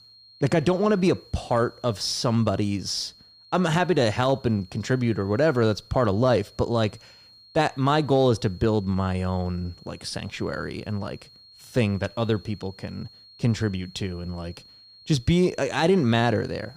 Like, I don't want to be a part of somebody's. I'm happy to help and contribute or whatever. That's part of life, but like that, my goal is to build my own like sanctuary and like thing that other people can contribute to and like just be. I, I didn't matter there.